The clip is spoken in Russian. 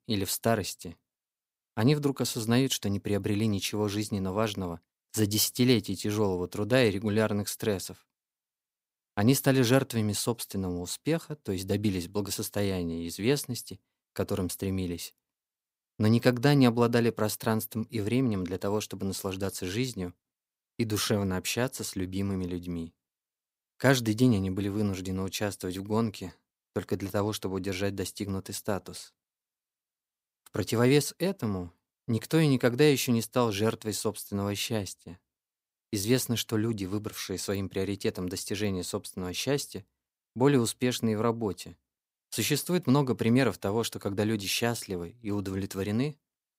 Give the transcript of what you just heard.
или в старости. Они вдруг осознают, что не приобрели ничего жизненно важного за десятилетий тяжелого труда и регулярных стрессов. Они стали жертвами собственного успеха, то есть добились благосостояния и известности, к которым стремились, но никогда не обладали пространством и временем для того, чтобы наслаждаться жизнью и душевно общаться с любимыми людьми. Каждый день они были вынуждены участвовать в гонке только для того, чтобы удержать достигнутый статус. В противовес этому никто и никогда еще не стал жертвой собственного счастья. Известно, что люди, выбравшие своим приоритетом достижение собственного счастья, более успешны и в работе. Существует много примеров того, что когда люди счастливы и удовлетворены,